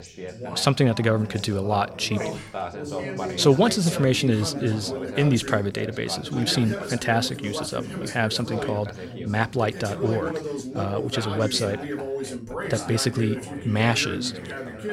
Something that the government could do a lot cheaply. So once this information is is in these private databases, we've seen fantastic uses of them. You have something called Maplight.org, uh, which is a website that basically mashes,